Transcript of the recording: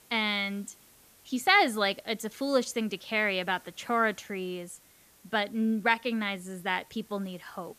and he says like it's a foolish thing to carry about the chora trees but recognizes that people need